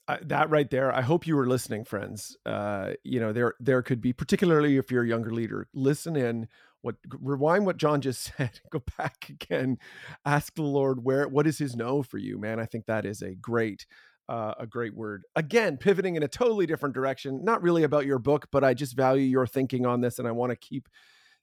uh, that right there. I hope you were listening, friends. Uh, you know, there there could be, particularly if you're a younger leader, listen in what rewind what John just said, go back again. Ask the Lord where what is his no for you, man? I think that is a great, uh, a great word. Again, pivoting in a totally different direction. Not really about your book, but I just value your thinking on this and I want to keep,